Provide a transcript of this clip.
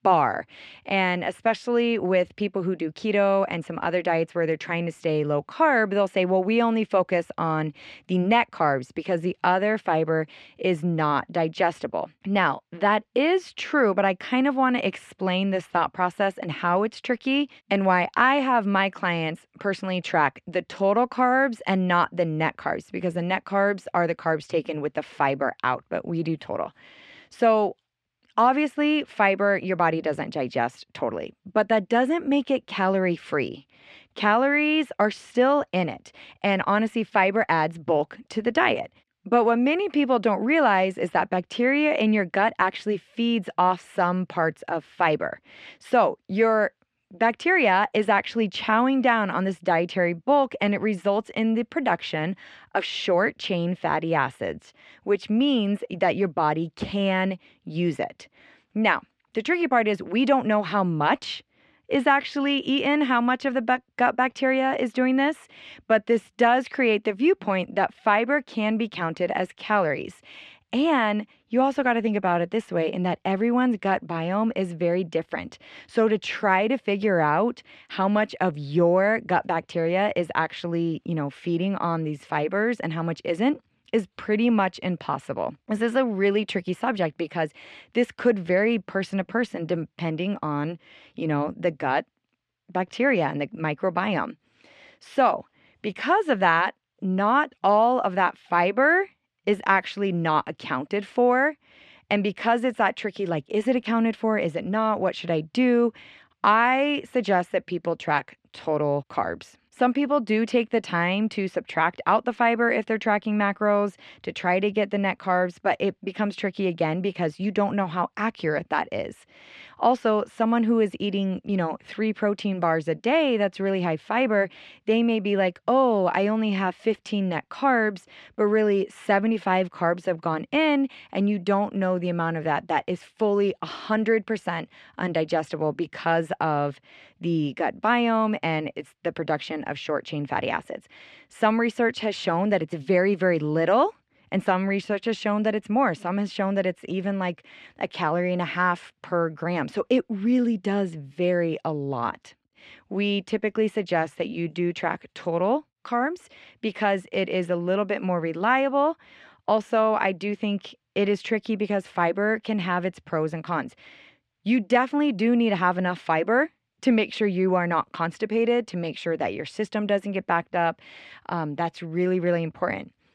Bar. And especially with people who do keto and some other diets where they're trying to stay low carb, they'll say, well, we only focus on the net carbs because the other fiber is not digestible. Now, that is true, but I kind of want to explain this thought process and how it's tricky and why I have my clients personally track the total carbs and not the net carbs because the net carbs are the carbs taken with the fiber out, but we do total. So Obviously, fiber your body doesn't digest totally, but that doesn't make it calorie free. Calories are still in it. And honestly, fiber adds bulk to the diet. But what many people don't realize is that bacteria in your gut actually feeds off some parts of fiber. So your Bacteria is actually chowing down on this dietary bulk, and it results in the production of short chain fatty acids, which means that your body can use it. Now, the tricky part is we don't know how much is actually eaten, how much of the gut bacteria is doing this, but this does create the viewpoint that fiber can be counted as calories. And you also got to think about it this way in that everyone's gut biome is very different. So, to try to figure out how much of your gut bacteria is actually, you know, feeding on these fibers and how much isn't is pretty much impossible. This is a really tricky subject because this could vary person to person depending on, you know, the gut bacteria and the microbiome. So, because of that, not all of that fiber. Is actually not accounted for. And because it's that tricky, like, is it accounted for? Is it not? What should I do? I suggest that people track total carbs. Some people do take the time to subtract out the fiber if they're tracking macros to try to get the net carbs, but it becomes tricky again because you don't know how accurate that is. Also, someone who is eating, you know, 3 protein bars a day that's really high fiber, they may be like, "Oh, I only have 15 net carbs," but really 75 carbs have gone in and you don't know the amount of that that is fully 100% undigestible because of the gut biome and it's the production of short chain fatty acids. Some research has shown that it's very, very little, and some research has shown that it's more. Some has shown that it's even like a calorie and a half per gram. So it really does vary a lot. We typically suggest that you do track total carbs because it is a little bit more reliable. Also, I do think it is tricky because fiber can have its pros and cons. You definitely do need to have enough fiber. To make sure you are not constipated, to make sure that your system doesn't get backed up. Um, that's really, really important.